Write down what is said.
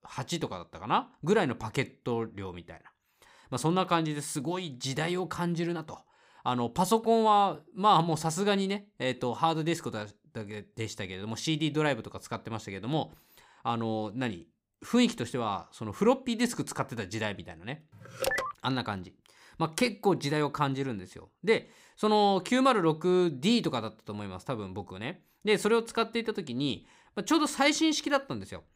1024×8 とかだったかなぐらいのパケット量みたいな。まあ、そんな感じですごい時代を感じるなと。あのパソコンは、まあもうさすがにね、えー、とハードディスクだ,だけでしたけれども、CD ドライブとか使ってましたけれども、あの何雰囲気としてはそのフロッピーディスク使ってた時代みたいなね。あんな感じ。まあ、結構時代を感じるんですよ。で、その 906D とかだったと思います。多分僕ね。で、それを使っていたときに、まあ、ちょうど最新式だったんですよ